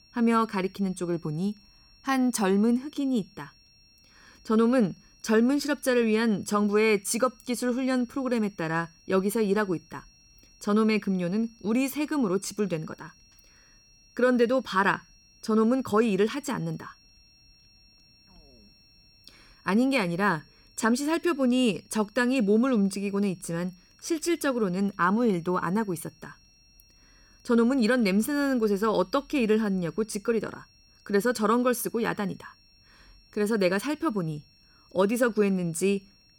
하며 가리키는 쪽을 보니 한 젊은 흑인이 있다. 저놈은 젊은 실업자를 위한 정부의 직업 기술 훈련 프로그램에 따라 여기서 일하고 있다. 저놈의 급료는 우리 세금으로 지불된 거다. 그런데도 봐라. 저놈은 거의 일을 하지 않는다. 아닌 게 아니라 잠시 살펴보니 적당히 몸을 움직이고는 있지만 실질적으로는 아무 일도 안 하고 있었다. 저놈은 이런 냄새나는 곳에서 어떻게 일을 하느냐고 짓거리더라. 그래서 저런 걸 쓰고 야단이다. 그래서 내가 살펴보니 어디서 구했는지